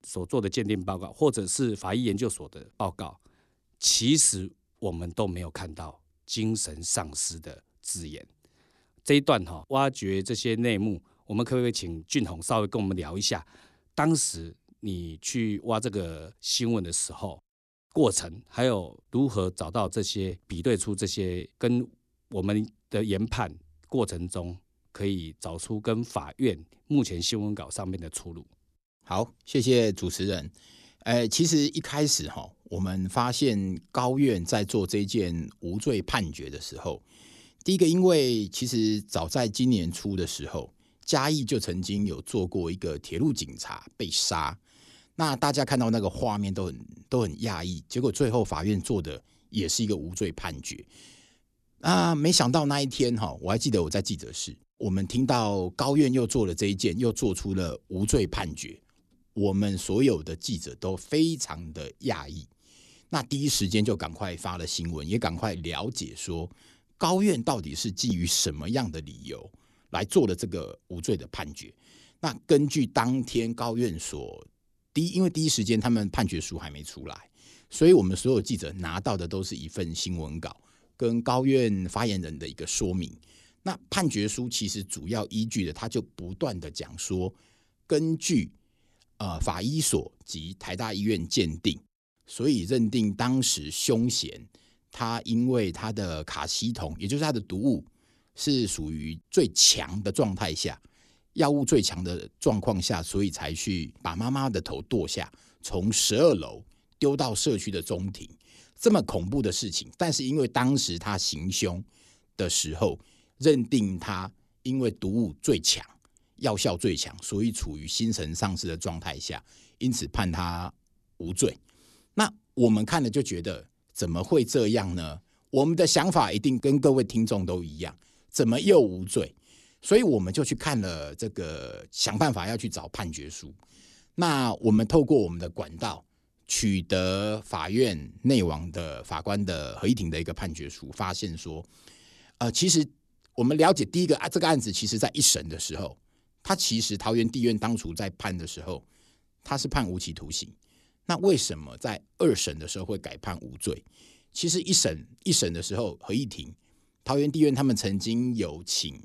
所做的鉴定报告，或者是法医研究所的报告，其实我们都没有看到“精神丧失”的字眼。这一段哈、哦，挖掘这些内幕，我们可不可以请俊宏稍微跟我们聊一下当时？你去挖这个新闻的时候，过程还有如何找到这些比对出这些，跟我们的研判过程中可以找出跟法院目前新闻稿上面的出路。好，谢谢主持人。诶、呃，其实一开始哈、哦，我们发现高院在做这件无罪判决的时候，第一个因为其实早在今年初的时候，嘉义就曾经有做过一个铁路警察被杀。那大家看到那个画面都很都很讶异，结果最后法院做的也是一个无罪判决啊！没想到那一天哈，我还记得我在记者室，我们听到高院又做了这一件，又做出了无罪判决，我们所有的记者都非常的讶异。那第一时间就赶快发了新闻，也赶快了解说高院到底是基于什么样的理由来做了这个无罪的判决？那根据当天高院所。第一，因为第一时间他们判决书还没出来，所以我们所有记者拿到的都是一份新闻稿跟高院发言人的一个说明。那判决书其实主要依据的，他就不断的讲说，根据呃法医所及台大医院鉴定，所以认定当时凶嫌他因为他的卡西酮，也就是他的毒物是属于最强的状态下。药物最强的状况下，所以才去把妈妈的头剁下，从十二楼丢到社区的中庭，这么恐怖的事情。但是因为当时他行凶的时候，认定他因为毒物最强，药效最强，所以处于心神丧失的状态下，因此判他无罪。那我们看了就觉得怎么会这样呢？我们的想法一定跟各位听众都一样，怎么又无罪？所以我们就去看了这个，想办法要去找判决书。那我们透过我们的管道取得法院内网的法官的合议庭的一个判决书，发现说，呃，其实我们了解第一个啊这个案子，其实在一审的时候，他其实桃园地院当初在判的时候，他是判无期徒刑。那为什么在二审的时候会改判无罪？其实一审一审的时候合议庭。桃园地院，他们曾经有请